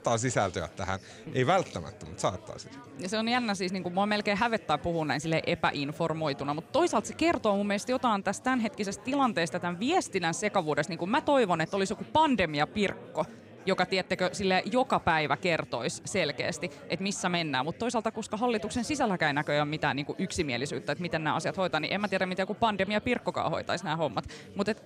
sisältyä tähän. Ei välttämättä, mutta saattaa sisältyä. Ja se on jännä, siis niin kuin melkein hävettää puhua epäinformoituna, mutta toisaalta se kertoo mun mielestä jotain tästä hetkisestä tilanteesta, tämän viestinnän sekavuudesta, niin mä toivon, että olisi joku pandemia pirkko joka tiettekö sille joka päivä kertoisi selkeästi, että missä mennään. Mutta toisaalta, koska hallituksen sisälläkään näköjään ei ole mitään niinku yksimielisyyttä, että miten nämä asiat hoitaa, niin en mä tiedä, miten joku pandemia pirkkokaan hoitaisi nämä hommat. Mutta